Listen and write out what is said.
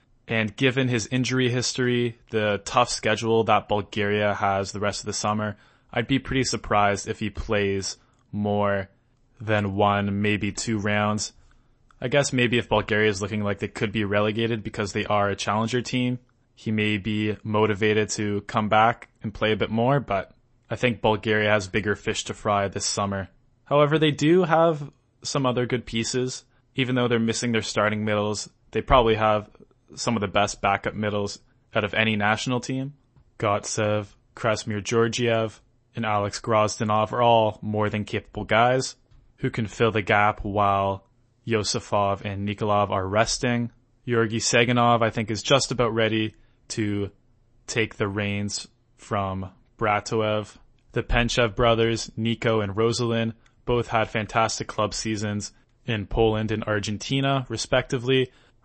and given his injury history, the tough schedule that Bulgaria has the rest of the summer, I'd be pretty surprised if he plays more than one, maybe two rounds. I guess maybe if Bulgaria is looking like they could be relegated because they are a challenger team. He may be motivated to come back and play a bit more, but I think Bulgaria has bigger fish to fry this summer. However, they do have some other good pieces. Even though they're missing their starting middles, they probably have some of the best backup middles out of any national team. Gotsev, Krasimir Georgiev, and Alex Grozdanov are all more than capable guys who can fill the gap while Yosefov and Nikolov are resting. Yorgi Seganov, I think, is just about ready to take the reins from bratoev the penchev brothers nico and rosalyn both had fantastic club seasons in poland and argentina respectively